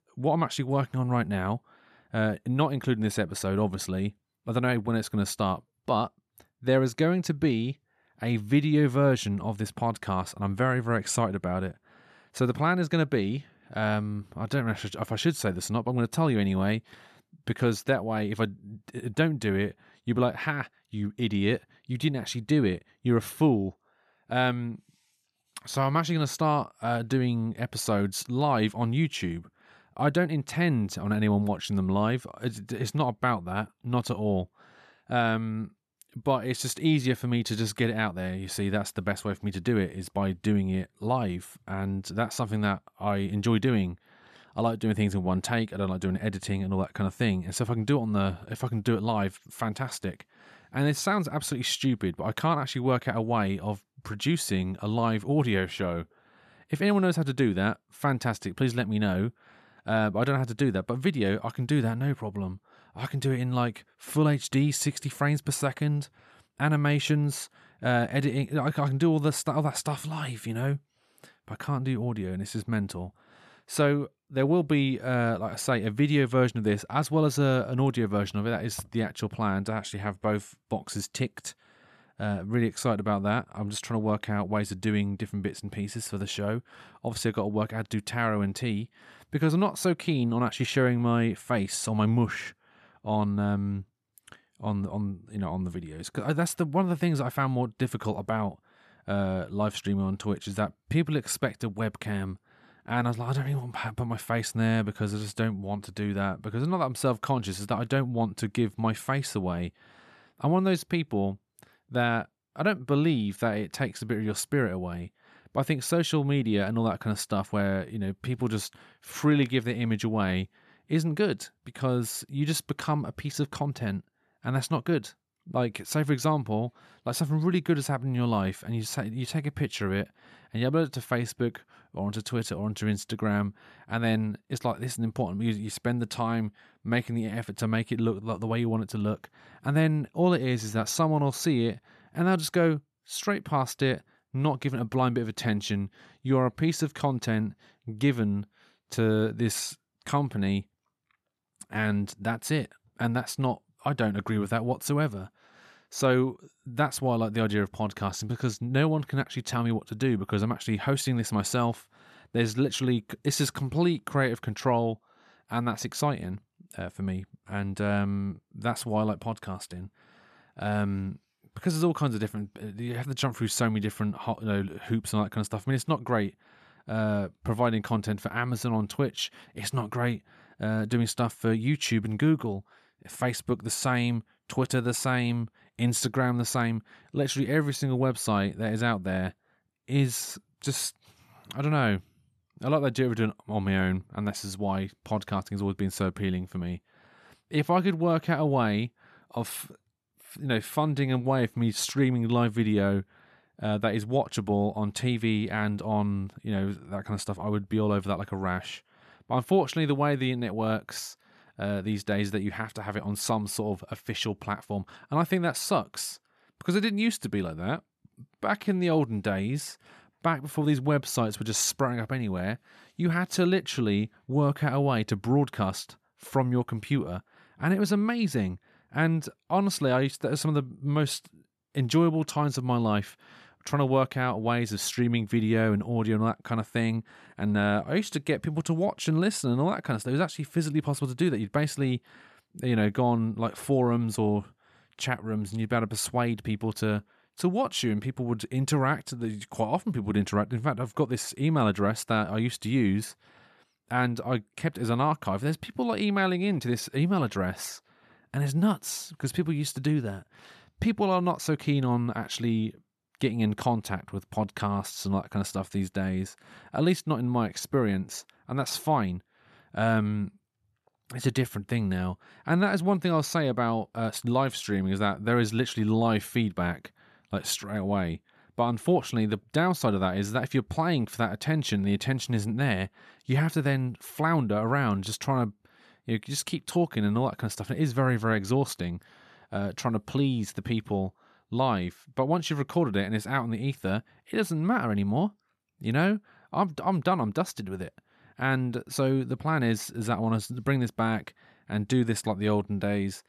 what I'm actually working on right now, uh, not including this episode, obviously, I don't know when it's going to start, but there is going to be a video version of this podcast, and I'm very, very excited about it. So, the plan is going to be. Um, I don't know if I should say this or not but I'm going to tell you anyway because that way if I don't do it you'll be like ha you idiot you didn't actually do it you're a fool um so I'm actually going to start uh, doing episodes live on YouTube I don't intend on anyone watching them live it's, it's not about that not at all um but it's just easier for me to just get it out there. You see that's the best way for me to do it is by doing it live, and that's something that I enjoy doing. I like doing things in one take. I don't like doing editing and all that kind of thing. and so if I can do it on the if I can do it live, fantastic and it sounds absolutely stupid, but I can't actually work out a way of producing a live audio show. If anyone knows how to do that, fantastic, please let me know. Uh, I don't know how to do that, but video I can do that no problem. I can do it in like full HD, sixty frames per second, animations, uh, editing. I can do all the all that stuff live, you know. But I can't do audio, and this is mental. So there will be, uh, like I say, a video version of this as well as a, an audio version of it. That is the actual plan to actually have both boxes ticked. Uh, really excited about that i'm just trying to work out ways of doing different bits and pieces for the show obviously i've got to work out how to do tarot and tea because i'm not so keen on actually showing my face or my mush on um, on, on, you know, on the videos I, that's the one of the things that i found more difficult about uh, live streaming on twitch is that people expect a webcam and i was like i don't even want to put my face in there because i just don't want to do that because it's not that i'm self-conscious it's that i don't want to give my face away i'm one of those people that i don't believe that it takes a bit of your spirit away but i think social media and all that kind of stuff where you know people just freely give their image away isn't good because you just become a piece of content and that's not good like say for example like something really good has happened in your life and you say you take a picture of it and you upload it to facebook or onto twitter or onto instagram and then it's like this is an important you spend the time making the effort to make it look like the way you want it to look and then all it is is that someone will see it and they'll just go straight past it not giving a blind bit of attention you are a piece of content given to this company and that's it and that's not I don't agree with that whatsoever. So that's why I like the idea of podcasting because no one can actually tell me what to do because I'm actually hosting this myself. There's literally this is complete creative control and that's exciting uh, for me. And um, that's why I like podcasting um, because there's all kinds of different, you have to jump through so many different hot, you know, hoops and all that kind of stuff. I mean, it's not great uh, providing content for Amazon on Twitch, it's not great uh, doing stuff for YouTube and Google. Facebook the same, Twitter the same, Instagram the same. Literally every single website that is out there is just—I don't know. I like that job on my own, and this is why podcasting has always been so appealing for me. If I could work out a way of, you know, funding a way of me streaming live video uh, that is watchable on TV and on, you know, that kind of stuff, I would be all over that like a rash. But unfortunately, the way the internet works. Uh, these days, that you have to have it on some sort of official platform, and I think that sucks because it didn't used to be like that. Back in the olden days, back before these websites were just sprang up anywhere, you had to literally work out a way to broadcast from your computer, and it was amazing. And honestly, I used to, that as some of the most enjoyable times of my life. Trying to work out ways of streaming video and audio and all that kind of thing. And uh, I used to get people to watch and listen and all that kind of stuff. It was actually physically possible to do that. You'd basically, you know, go on like forums or chat rooms and you'd be able to persuade people to, to watch you and people would interact. Quite often people would interact. In fact, I've got this email address that I used to use and I kept it as an archive. There's people like emailing in to this email address and it's nuts because people used to do that. People are not so keen on actually. Getting in contact with podcasts and that kind of stuff these days, at least not in my experience, and that's fine. Um, it's a different thing now, and that is one thing I'll say about uh, live streaming: is that there is literally live feedback, like straight away. But unfortunately, the downside of that is that if you're playing for that attention, the attention isn't there. You have to then flounder around, just trying to, you know, just keep talking and all that kind of stuff. And it is very, very exhausting, uh, trying to please the people live but once you've recorded it and it's out in the ether it doesn't matter anymore you know I'm, I'm done i'm dusted with it and so the plan is is that i want to bring this back and do this like the olden days